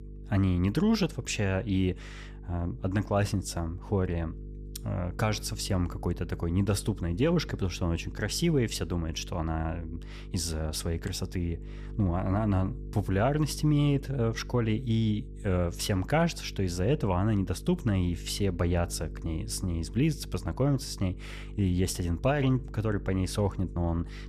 они не дружат вообще, и одноклассница Хори кажется всем какой-то такой недоступной девушкой, потому что она очень красивая, и все думают, что она из-за своей красоты, ну, она, она популярность имеет в школе, и всем кажется, что из-за этого она недоступна, и все боятся к ней, с ней сблизиться, познакомиться с ней. И есть один парень, который по ней сохнет, но он